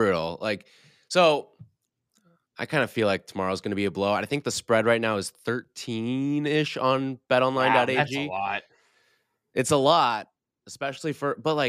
Like, so I kind of feel like tomorrow's going to be a blowout. I think the spread right now is 13ish on betonline.ag. Oh, that's a lot. It's a lot, especially for but